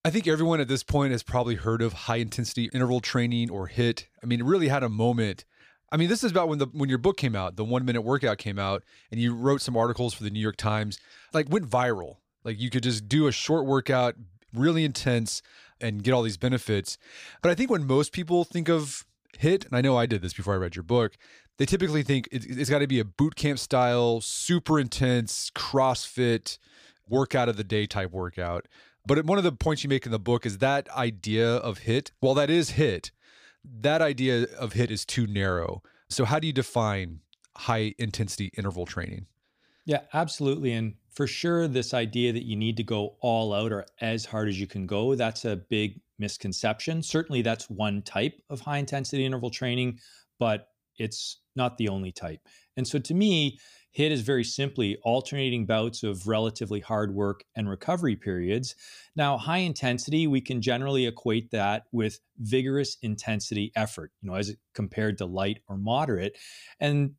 I think everyone at this point has probably heard of high intensity interval training or hit. I mean it really had a moment. I mean this is about when the when your book came out, the 1 minute workout came out and you wrote some articles for the New York Times. Like went viral. Like you could just do a short workout, really intense and get all these benefits. But I think when most people think of Hit, and I know I did this before I read your book. They typically think it's, it's got to be a boot camp style, super intense, CrossFit, workout of the day type workout. But one of the points you make in the book is that idea of HIT, while that is HIT, that idea of HIT is too narrow. So how do you define high intensity interval training? Yeah, absolutely. And for sure, this idea that you need to go all out or as hard as you can go, that's a big misconception. Certainly, that's one type of high intensity interval training, but it's not the only type. And so, to me, HIT is very simply alternating bouts of relatively hard work and recovery periods. Now, high intensity, we can generally equate that with vigorous intensity effort, you know, as it compared to light or moderate. And